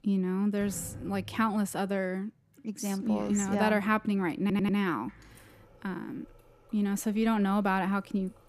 you know there's like countless other examples you, you know yeah. that are happening right now um you know so if you don't know about it how can you